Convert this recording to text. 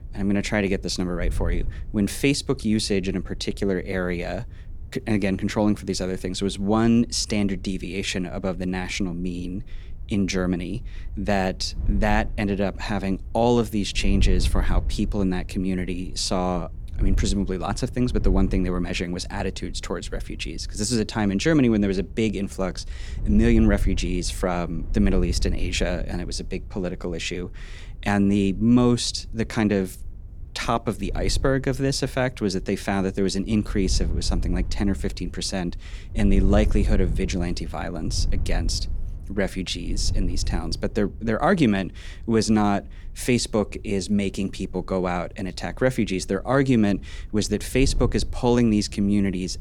and I'm going to try to get this number right for you, when Facebook usage in a particular area, and again controlling for these other things, was one standard deviation above the national mean. In Germany, that that ended up having all of these changes for how people in that community saw. I mean, presumably, lots of things, but the one thing they were measuring was attitudes towards refugees, because this was a time in Germany when there was a big influx, a million refugees from the Middle East and Asia, and it was a big political issue. And the most, the kind of top of the iceberg of this effect was that they found that there was an increase of it was something like ten or fifteen percent in the likelihood of vigilante violence against refugees in these towns but their their argument was not facebook is making people go out and attack refugees their argument was that facebook is pulling these communities